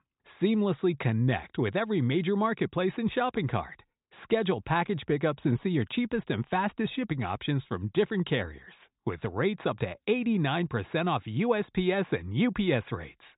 seamlessly connect with every major marketplace and shopping cart. Schedule package pickups and see your cheapest and fastest shipping options from different carriers. With rates up to 89% off USPS and UPS rates.